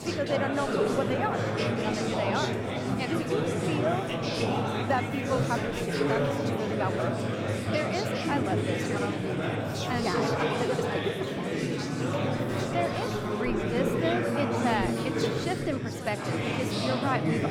because they don't know who, what they are they don't know who they are and do who, you feel that people have resistance to doing that work there is a, I love this you're interviewing me and yeah. There isn't resistance. It's a it's a shift in perspective because you're right, we've